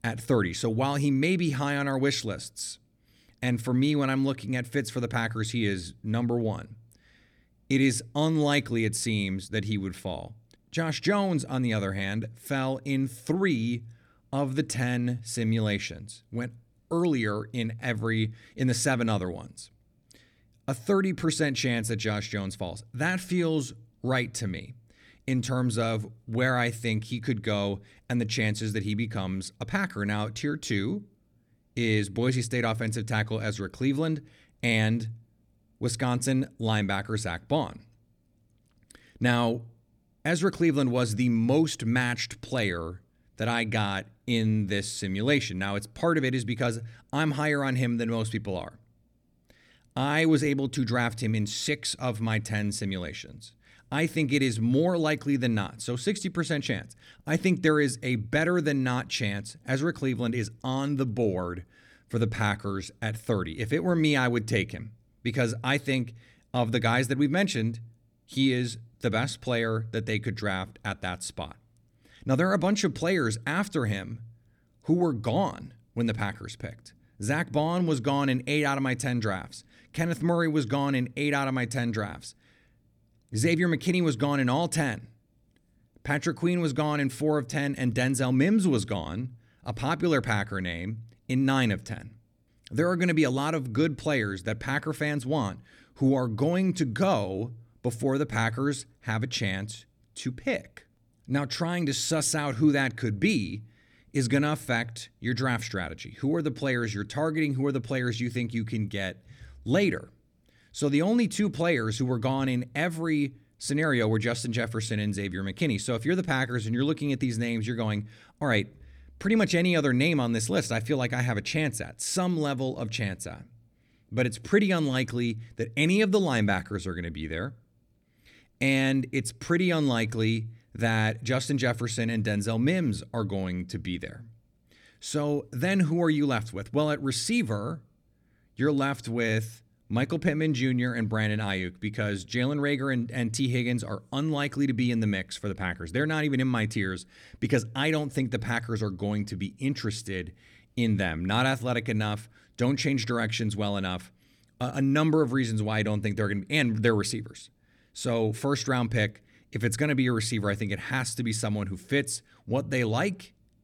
at thirty so while he may be high on our wish lists and for me when i'm looking at fits for the packers he is number one it is unlikely it seems that he would fall josh jones on the other hand fell in three of the ten simulations went earlier in every in the seven other ones a thirty percent chance that josh jones falls that feels right to me. In terms of where I think he could go and the chances that he becomes a Packer. Now, tier two is Boise State offensive tackle Ezra Cleveland and Wisconsin linebacker Zach Bond. Now, Ezra Cleveland was the most matched player that I got in this simulation. Now, it's part of it is because I'm higher on him than most people are. I was able to draft him in six of my 10 simulations. I think it is more likely than not. So, 60% chance. I think there is a better than not chance Ezra Cleveland is on the board for the Packers at 30. If it were me, I would take him because I think of the guys that we've mentioned, he is the best player that they could draft at that spot. Now, there are a bunch of players after him who were gone when the Packers picked. Zach Bond was gone in eight out of my 10 drafts, Kenneth Murray was gone in eight out of my 10 drafts. Xavier McKinney was gone in all 10. Patrick Queen was gone in four of 10. And Denzel Mims was gone, a popular Packer name, in nine of 10. There are going to be a lot of good players that Packer fans want who are going to go before the Packers have a chance to pick. Now, trying to suss out who that could be is going to affect your draft strategy. Who are the players you're targeting? Who are the players you think you can get later? So, the only two players who were gone in every scenario were Justin Jefferson and Xavier McKinney. So, if you're the Packers and you're looking at these names, you're going, all right, pretty much any other name on this list, I feel like I have a chance at, some level of chance at. But it's pretty unlikely that any of the linebackers are going to be there. And it's pretty unlikely that Justin Jefferson and Denzel Mims are going to be there. So, then who are you left with? Well, at receiver, you're left with. Michael Pittman Jr. and Brandon Ayuk because Jalen Rager and, and T. Higgins are unlikely to be in the mix for the Packers. They're not even in my tiers because I don't think the Packers are going to be interested in them. Not athletic enough. Don't change directions well enough. A, a number of reasons why I don't think they're going to be, and they're receivers. So first round pick, if it's going to be a receiver, I think it has to be someone who fits what they like.